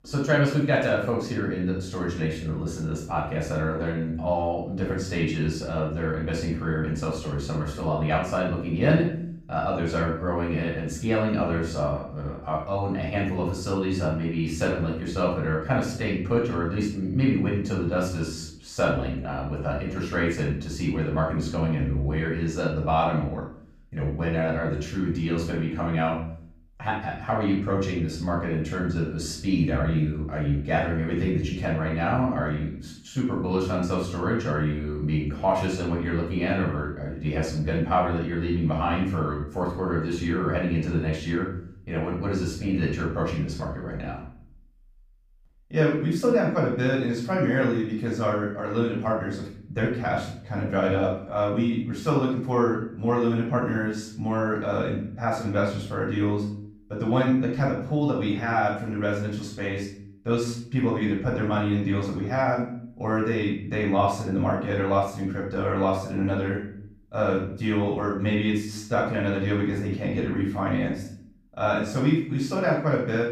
so travis we've got uh, folks here in the storage nation that listen to this podcast that are they're in all different stages of their investing career in self-storage some are still on the outside looking in uh, others are growing and, and scaling. others uh, are own a handful of facilities, uh, maybe seven like yourself, that are kind of staying put or at least maybe waiting until the dust is settling uh, with uh, interest rates and to see where the market is going and where is uh, the bottom or, you know, when are, are the true deals going to be coming out? how are you approaching this market in terms of speed? Are you, are you gathering everything that you can right now? are you super bullish on self-storage? are you being cautious in what you're looking at, or do you have some gunpowder that you're leaving behind for fourth quarter of this year or heading into the next year? You know, what, what is the speed that you're approaching this market right now? yeah, we've slowed down quite a bit, and it's primarily because our, our limited partners, their cash have kind of dried up. Uh, we, we're still looking for more limited partners, more uh, in passive investors for our deals. But the one, the kind of pool that we had from the residential space, those people have either put their money in deals that we had, or they they lost it in the market, or lost it in crypto, or lost it in another uh, deal, or maybe it's stuck in another deal because they can't get it refinanced. Uh, and so we've we've slowed down quite a bit.